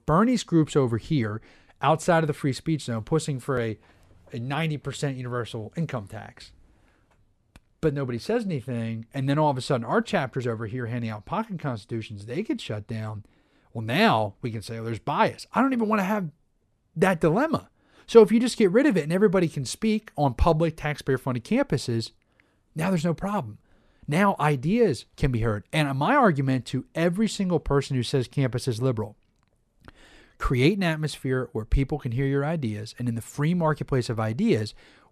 Bernie's groups over here, outside of the free speech zone, pushing for a ninety percent universal income tax, but nobody says anything, and then all of a sudden our chapters over here handing out pocket constitutions, they get shut down. Well, now we can say oh, there's bias. I don't even want to have that dilemma. So, if you just get rid of it and everybody can speak on public taxpayer funded campuses, now there's no problem. Now ideas can be heard. And my argument to every single person who says campus is liberal, create an atmosphere where people can hear your ideas. And in the free marketplace of ideas,